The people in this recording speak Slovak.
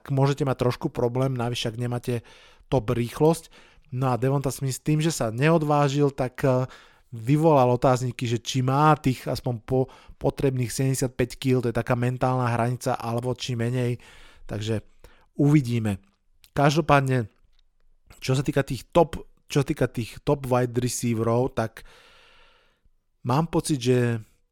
môžete mať trošku problém, navyšak nemáte top rýchlosť. No a Devonta Smith s tým, že sa neodvážil, tak vyvolal otázniky, že či má tých aspoň po potrebných 75 kg, to je taká mentálna hranica, alebo či menej. Takže uvidíme. Každopádne, čo sa týka tých top, čo sa týka tých top wide receiverov, tak mám pocit, že